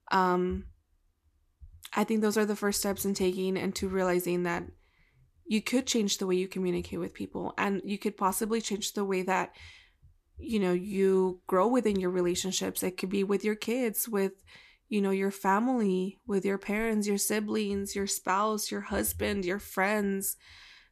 um I think those are the first steps in taking and to realizing that you could change the way you communicate with people and you could possibly change the way that you know you grow within your relationships it could be with your kids with you know your family with your parents your siblings your spouse your husband your friends